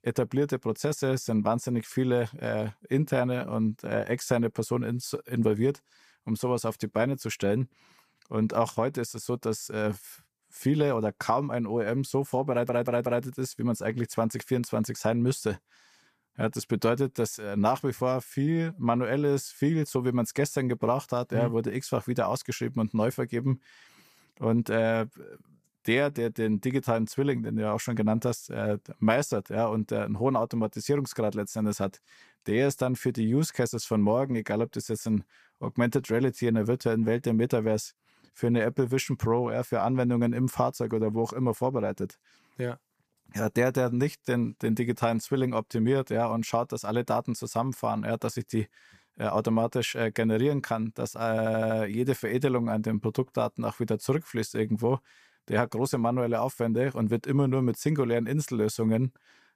etablierte Prozesse, es sind wahnsinnig viele äh, interne und äh, externe Personen in, involviert, um sowas auf die Beine zu stellen. Und auch heute ist es so, dass äh, viele oder kaum ein OEM so vorbereitet ist, wie man es eigentlich 2024 sein müsste, ja, das bedeutet, dass nach wie vor viel manuelles viel so wie man es gestern gebracht hat, ja. Ja, wurde x-fach wieder ausgeschrieben und neu vergeben. Und äh, der, der den digitalen Zwilling, den du auch schon genannt hast, äh, meistert, ja und äh, einen hohen Automatisierungsgrad letztendlich hat, der ist dann für die Use Cases von morgen, egal ob das jetzt ein Augmented Reality in der virtuellen Welt im Metaverse, für eine Apple Vision Pro, ja, für Anwendungen im Fahrzeug oder wo auch immer vorbereitet. Ja. Ja, der, der nicht den, den digitalen Zwilling optimiert, ja, und schaut, dass alle Daten zusammenfahren, ja, dass ich die äh, automatisch äh, generieren kann, dass äh, jede Veredelung an den Produktdaten auch wieder zurückfließt irgendwo, der hat große manuelle Aufwände und wird immer nur mit singulären Insellösungen